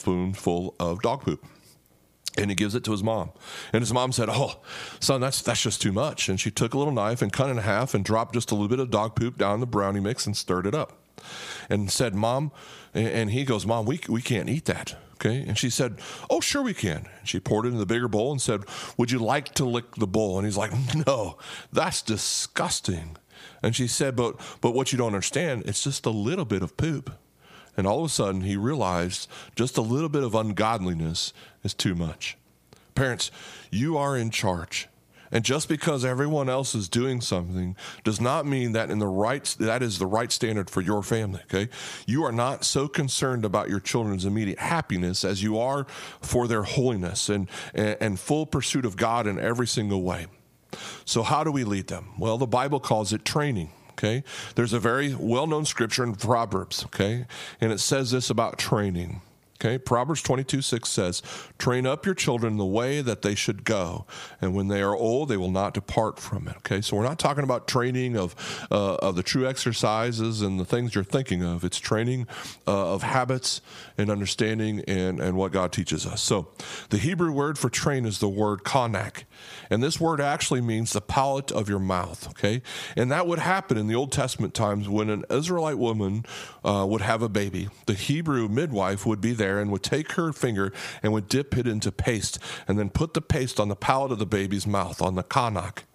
full of dog poop and he gives it to his mom and his mom said oh son that's, that's just too much and she took a little knife and cut it in half and dropped just a little bit of dog poop down the brownie mix and stirred it up and said mom and he goes mom we, we can't eat that okay and she said oh sure we can she poured it in the bigger bowl and said, Would you like to lick the bowl? And he's like, No, that's disgusting. And she said, But but what you don't understand, it's just a little bit of poop. And all of a sudden he realized just a little bit of ungodliness is too much. Parents, you are in charge and just because everyone else is doing something does not mean that in the right that is the right standard for your family okay you are not so concerned about your children's immediate happiness as you are for their holiness and and full pursuit of god in every single way so how do we lead them well the bible calls it training okay there's a very well-known scripture in proverbs okay and it says this about training okay proverbs 22 6 says train up your children the way that they should go and when they are old they will not depart from it okay so we're not talking about training of uh, of the true exercises and the things you're thinking of it's training uh, of habits and understanding and, and what god teaches us so the hebrew word for train is the word conak. and this word actually means the palate of your mouth okay and that would happen in the old testament times when an israelite woman uh, would have a baby. The Hebrew midwife would be there and would take her finger and would dip it into paste and then put the paste on the palate of the baby's mouth on the Kanak,